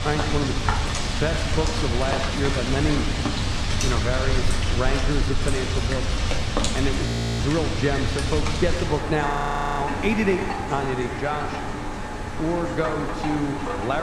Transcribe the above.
ranked one of the best books of last year by many, you know, various rankers of financial books. And it was a real gem. So, folks, get the book now, eight eight eight-nine eight eight Josh, or go to